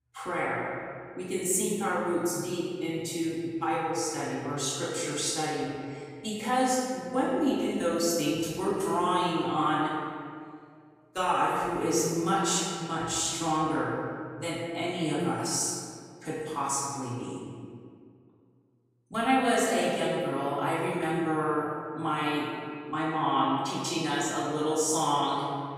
prayer we can sink our roots deep into bible study or scripture study because when we do those things we're drawing on god who is much much stronger than any of us could possibly be when i was a young girl i remember my my mom teaching us a little song